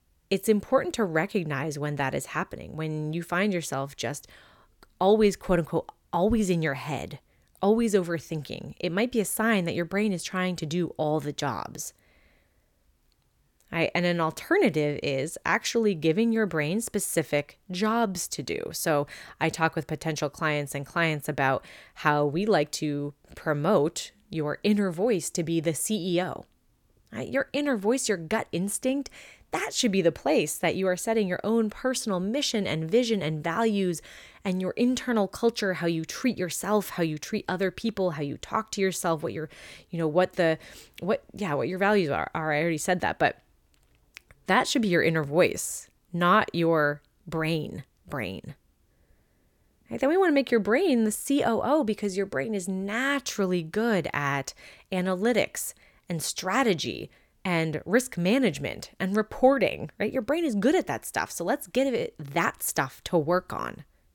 it's important to recognize when that is happening when you find yourself just always quote unquote always in your head always overthinking it might be a sign that your brain is trying to do all the jobs Right? And an alternative is actually giving your brain specific jobs to do. So I talk with potential clients and clients about how we like to promote your inner voice to be the CEO. Right? Your inner voice, your gut instinct, that should be the place that you are setting your own personal mission and vision and values, and your internal culture. How you treat yourself, how you treat other people, how you talk to yourself, what your, you know, what the, what yeah, what your values are. I already said that, but that should be your inner voice not your brain brain right? then we want to make your brain the coo because your brain is naturally good at analytics and strategy and risk management and reporting right your brain is good at that stuff so let's give it that stuff to work on